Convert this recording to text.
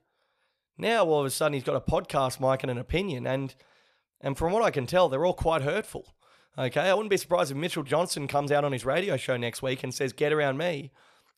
Now, all of a sudden, he's got a podcast mic and an opinion. And, and from what I can tell, they're all quite hurtful. Okay, I wouldn't be surprised if Mitchell Johnson comes out on his radio show next week and says, Get Around Me